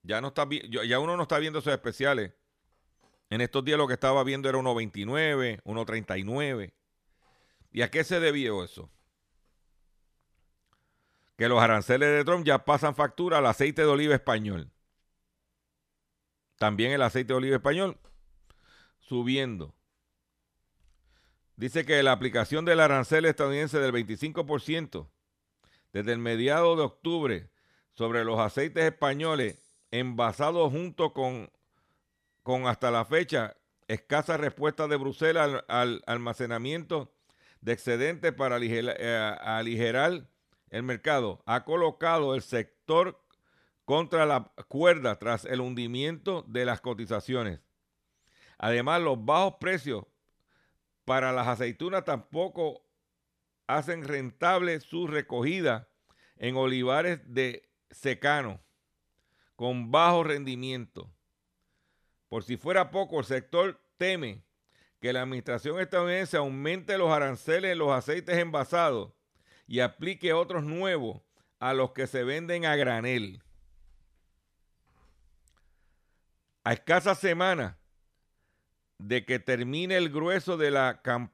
Ya, no está, ya uno no está viendo esos especiales. En estos días lo que estaba viendo era uno 1.39. uno 39. ¿Y a qué se debió eso? Que los aranceles de Trump ya pasan factura al aceite de oliva español. También el aceite de oliva español subiendo. Dice que la aplicación del arancel estadounidense del 25% desde el mediado de octubre sobre los aceites españoles. Envasado junto con, con hasta la fecha escasa respuesta de Bruselas al, al almacenamiento de excedentes para aligerar, eh, aligerar el mercado, ha colocado el sector contra la cuerda tras el hundimiento de las cotizaciones. Además, los bajos precios para las aceitunas tampoco hacen rentable su recogida en olivares de secano. Con bajo rendimiento. Por si fuera poco, el sector teme que la administración estadounidense aumente los aranceles en los aceites envasados y aplique otros nuevos a los que se venden a granel. A escasa semana de que termine el grueso de la